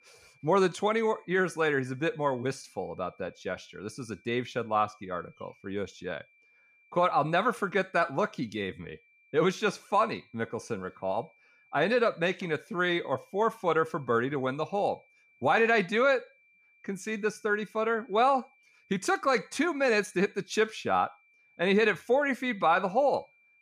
More than 20 years later, he's a bit more wistful about that gesture. This is a Dave Shedlowski article for USGA. Quote, I'll never forget that look he gave me. It was just funny, Nicholson recalled. I ended up making a three or four footer for Birdie to win the hole. Why did I do it? Concede this 30 footer? Well, he took like two minutes to hit the chip shot and he hit it 40 feet by the hole.